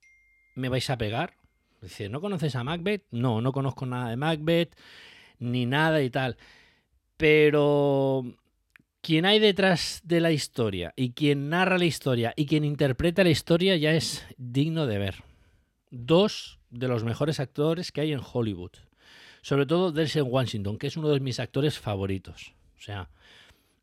me vais a pegar. Dice, ¿no conoces a Macbeth? No, no conozco nada de Macbeth, ni nada y tal. Pero quien hay detrás de la historia y quien narra la historia y quien interpreta la historia ya es digno de ver. Dos de los mejores actores que hay en Hollywood. Sobre todo Dersen Washington, que es uno de mis actores favoritos. O sea,